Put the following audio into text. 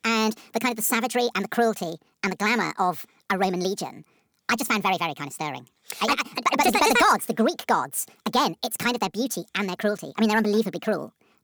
And the kind of the savagery and the cruelty and the glamour of a Roman legion, I just found very, very kind of stirring. I, I, I, I, but, but the, that, but the that... gods, the Greek gods, again, it's kind of their beauty and their cruelty. I mean, they're unbelievably cruel.